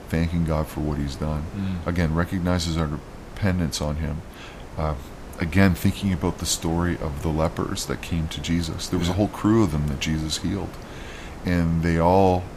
thanking god for what he's done. Mm-hmm. again, recognizes our dependence on him. Uh, again, thinking about the story of the lepers that came to jesus. there was yeah. a whole crew of them that jesus healed. and they all,